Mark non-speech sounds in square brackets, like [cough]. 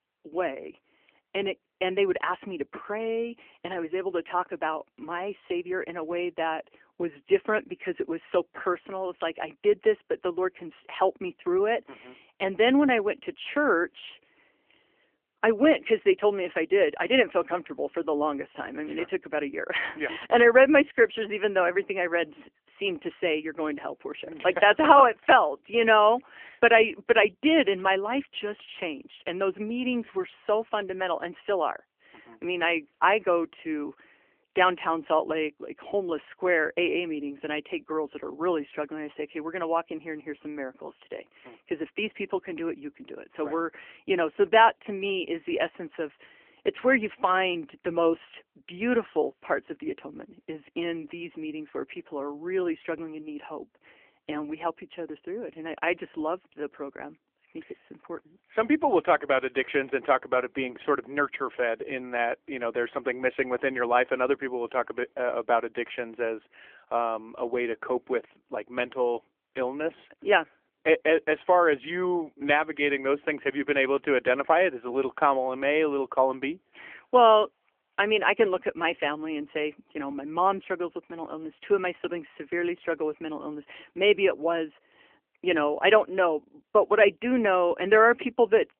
way. And it, and they would ask me to pray, and I was able to talk about my Savior in a way that. Was different because it was so personal. It's like I did this, but the Lord can help me through it. Mm-hmm. And then when I went to church, I went because they told me if I did, I didn't feel comfortable for the longest time. I mean, sure. it took about a year. Yeah, [laughs] and I read my scriptures, even though everything I read s- seemed to say you're going to hell, Portia. Like that's [laughs] how it felt, you know. But I, but I did, and my life just changed. And those meetings were so fundamental, and still are. Mm-hmm. I mean, I, I go to. Downtown Salt Lake, like homeless square AA meetings. And I take girls that are really struggling, I say, okay, we're going to walk in here and hear some miracles today. Because mm. if these people can do it, you can do it. So right. we're, you know, so that to me is the essence of it's where you find the most beautiful parts of the atonement is in these meetings where people are really struggling and need hope. And we help each other through it. And I, I just love the program. Think it's important. Some people will talk about addictions and talk about it being sort of nurture fed, in that you know, there's something missing within your life, and other people will talk a bit, uh, about addictions as um, a way to cope with like mental illness. Yeah, a- a- as far as you navigating those things, have you been able to identify it as a little column A, a little column B? Well, I mean, I can look at my family and say, you know, my mom struggles with mental illness, two of my siblings severely struggle with mental illness, maybe it was you know i don't know but what i do know and there are people that